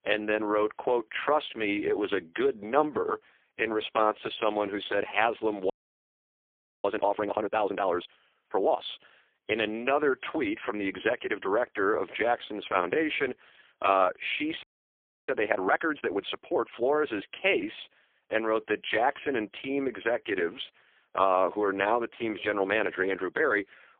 and then wrote, quote, trust me, it was a good number, in response to someone who said Haslam wasn't offering $100,000 per loss. In another tweet from the executive director of Jackson's foundation, uh, she said they had records that would support Flores's case. And wrote that Jackson and team executives, uh, who are now the team's general manager, Andrew Barry,